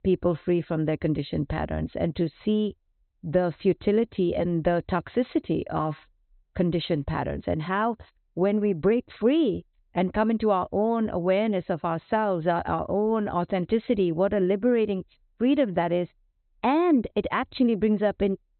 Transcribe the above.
people free from their conditioned patterns and to see the futility and the toxicity of conditioned patterns and how when we break free and come into our own awareness of ourselves our, our own authenticity what a liberating freedom that is and it actually brings up and